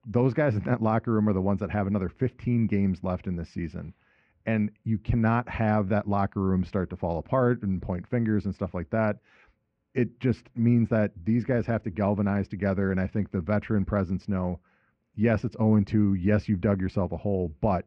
those guys in that locker room are the ones that have another 15 games left in this season and you cannot have that locker room start to fall apart and point fingers and stuff like that it just means that these guys have to galvanize together and i think the veteran presence know yes it's owen to yes you've dug yourself a hole but